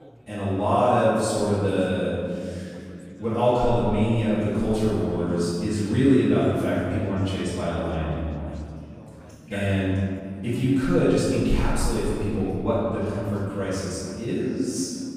And a lot of sort of the, what I'll call the mania of the culture wars, is really about the fact that people aren't chased by a lion anymore. Yeah. And if you could just encapsulate for people what the comfort crisis is.